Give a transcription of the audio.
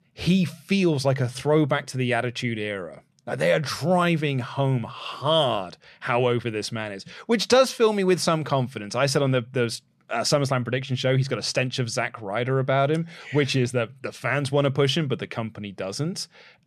he feels like a throwback to the Attitude era. They are driving home hard how over this man is, which does fill me with some confidence. I said on the, those. A SummerSlam prediction show, he's got a stench of Zack Ryder about him, which is that the fans want to push him, but the company doesn't.